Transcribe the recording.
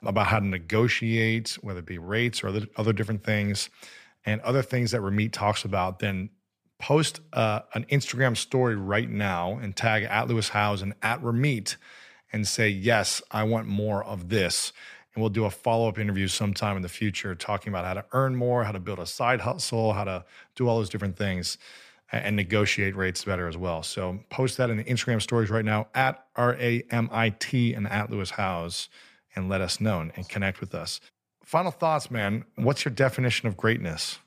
about how to negotiate whether it be rates or other, other different things and other things that ramit talks about then post uh, an instagram story right now and tag at lewis Howes and at ramit and say yes i want more of this We'll do a follow up interview sometime in the future talking about how to earn more, how to build a side hustle, how to do all those different things and negotiate rates better as well. So, post that in the Instagram stories right now at R A M I T and at Lewis Howes and let us know and connect with us. Final thoughts, man. What's your definition of greatness?